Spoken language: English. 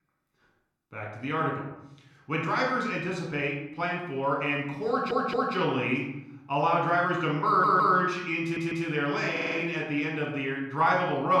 back to the article when drivers anticipate plan for and cordially allow drivers to merge into their lane at the end of the drivable